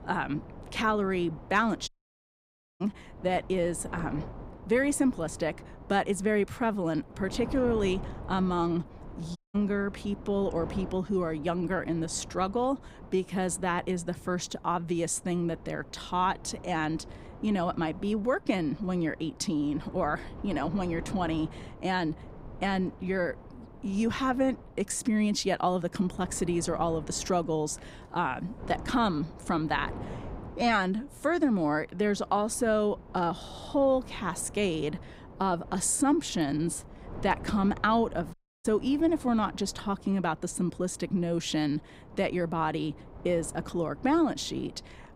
calorie balance thing that is um, very simplistic, but is very prevalent, particularly among younger people or people who are younger in the struggle because that is the first obvious thing that they're taught and you know it might be working when you're 18 or you know when you're 20 and and you're you haven't experienced yet all of the complexities or all of the struggles um, that come from that and furthermore there's also a whole cascade of assumptions that come out of that. So even if we're not just talking about the simplistic notion that your body is a caloric balance sheet,